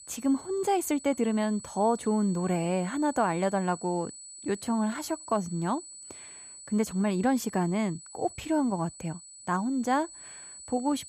지금 혼자 있을 때 들으면 더 좋은 노래 하나 더 알려달라고 요청을 하셨거든요. 근데 정말 이런 시간은 꼭 필요한 것 같아요. 나 혼자 보고